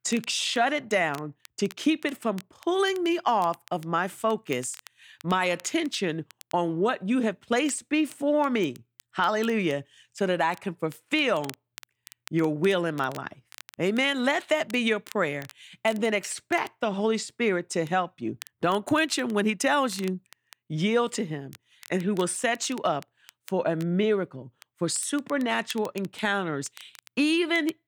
to shut it down, to keep it from pulling me off of my focus, my attention on what you have placed before me. Hallelujah. So that I can fulfill your will in my life amen let that be your prayer and then expect the holy spirit to help you don't quench him when he tells you yield to him and he will set you up for a miracle for supernatural encounters even